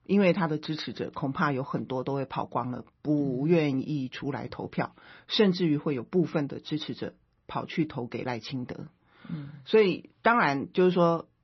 因为他的支持者恐怕有很多都会跑光了，不愿意出来投票，甚至于会有部分的支持者跑去投给赖清德。嗯，所以当然就是说